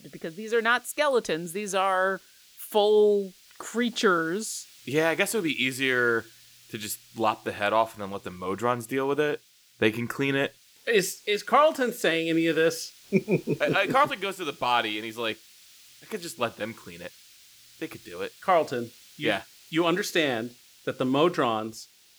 Because these are not skeletons. These are full creatures. Yeah, I guess it would be easier to just lop the head off and then let the Modrons deal with it. They can clean it. Is is Carlton saying any of this? I, I, Carlton goes to the body and he's like, I could just let them clean it. They could do it. Carlton, yeah. you, you understand that the Modrons.